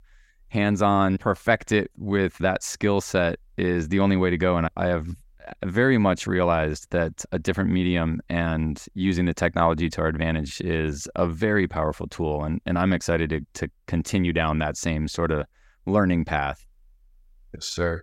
hands on, perfect it with that skill set is the only way to go. And I have very much realized that a different medium and using the technology to our advantage is a very powerful tool. And, and I'm excited to, to continue down that same sort of learning path. Yes, sir.